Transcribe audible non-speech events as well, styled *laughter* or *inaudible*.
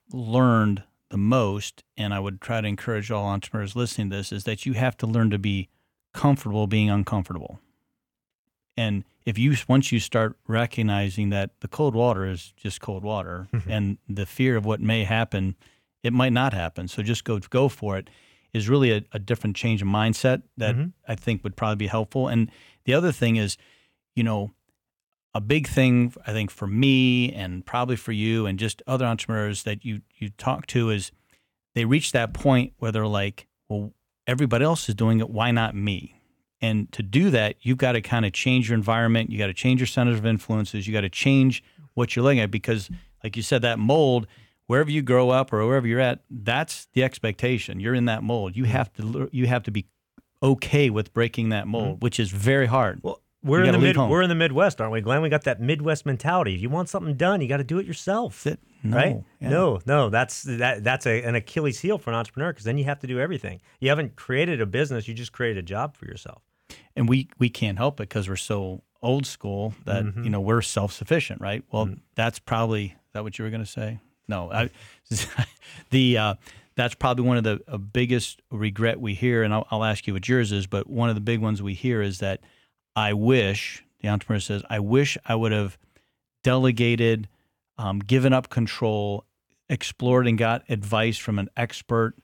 learned the most, and I would try to encourage all entrepreneurs listening to this is that you have to learn to be comfortable being uncomfortable. And if you, once you start recognizing that the cold water is just cold water mm-hmm. and the fear of what may happen, it might not happen. So just go, go for it is really a, a different change of mindset that mm-hmm. I think would probably be helpful. And the other thing is, you know, a big thing, I think, for me and probably for you and just other entrepreneurs that you you talk to is they reach that point where they're like, "Well, everybody else is doing it, why not me?" And to do that, you've got to kind of change your environment. You got to change your centers of influences. You got to change what you're looking at because, like you said, that mold wherever you grow up or wherever you're at, that's the expectation. You're in that mold. You have to you have to be okay with breaking that mold, mm-hmm. which is very hard. Well, we're in the mid, We're in the Midwest, aren't we, Glenn? We got that Midwest mentality. If you want something done, you got to do it yourself, it, no, right? Yeah. No, no. That's that, That's a, an Achilles heel for an entrepreneur because then you have to do everything. You haven't created a business. You just created a job for yourself. And we, we can't help it because we're so old school that mm-hmm. you know we're self sufficient, right? Well, mm-hmm. that's probably is that. What you were going to say? No, I, *laughs* the uh, that's probably one of the uh, biggest regret we hear, and I'll, I'll ask you what yours is. But one of the big ones we hear is that i wish the entrepreneur says i wish i would have delegated um, given up control explored and got advice from an expert